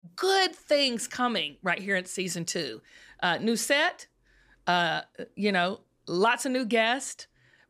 Good things coming right here in season two. Uh, New set, uh, you know, lots of new guests,